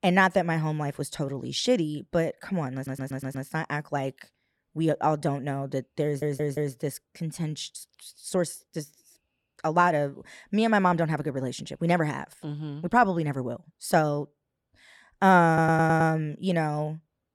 and not that my home life was totally shitty but come on let's not act like we all don't know that there's this contentious source this a lot of me and my mom don't have a good relationship we never have mm-hmm. we probably never will so um you know